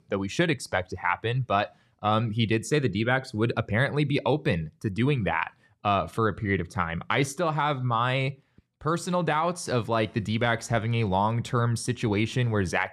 that we should expect to happen, but um, he did say the D backs would apparently be open to doing that. Uh, for a period of time, I still have my personal doubts of like the D backs having a long term situation where Zach